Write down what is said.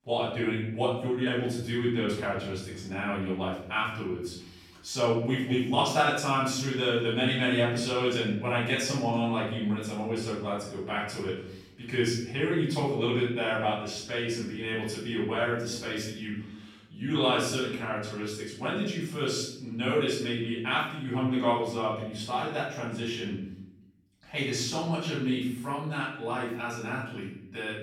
what are doing, what you're able to do with those characteristics now in your life afterwards. So we've we've lost that at times through the, the many, many episodes. And when I get someone on like you, Maritz, I'm always so glad to go back to it. Because hearing you talk a little bit there about the space and being able to be aware of the space that you utilize certain characteristics, when did you first notice maybe after you hung the goggles up and you started that transition? Hey there's so much of me from that life as an athlete that